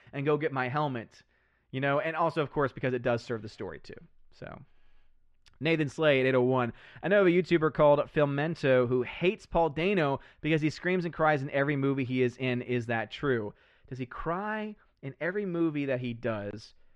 and go get my helmet, you know? And also, of course, because it does serve the story too. So Nathan Slade, 801. I know of a YouTuber called Filmento who hates Paul Dano because he screams and cries in every movie he is in. Is that true? Does he cry in every movie that he does?